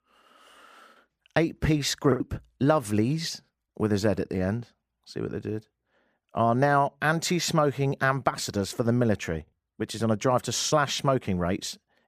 Eight piece group Lovelies, with a Z at the end, see what they did, are now anti smoking ambassadors for the military, which is on a drive to slash smoking rates